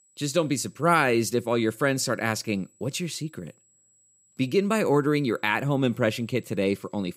just don't be surprised if all your friends start asking what's your secret begin by ordering your at-home impression kit today for only